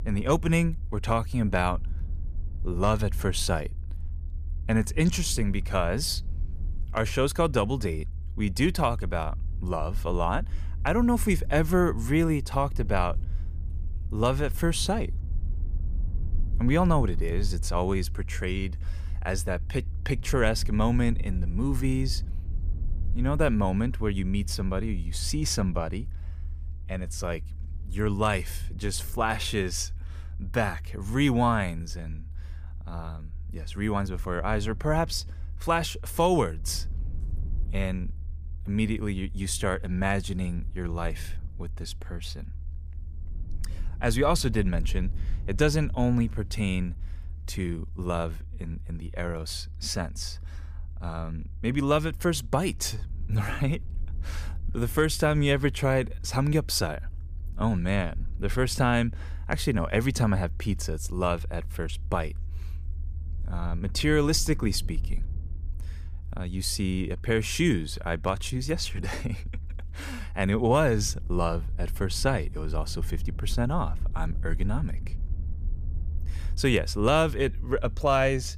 in the opening we're talking about love at first sight and it's interesting because our show's called double date we do talk about love a lot i don't know if we've ever really talked about love at first sight and we all know what it is. It's always portrayed as that pic- picturesque moment in the movies. You know, that moment where you meet somebody, or you see somebody, and it's like your life just flashes back, rewinds, and um, yes, rewinds before your eyes, or perhaps flash forwards. And immediately you start imagining your life with this person as we also did mention, it doesn't only pertain to love in, in the eros sense. Um, maybe love at first bite, right? the first time you ever tried samgyeopsal. oh man, the first time. actually, no, every time i have pizza, it's love at first bite. Uh, materialistically speaking, uh, you see a pair of shoes. i bought shoes yesterday. And it was love at first sight. It was also 50% off. I'm ergonomic. So, yes, love, it re- applies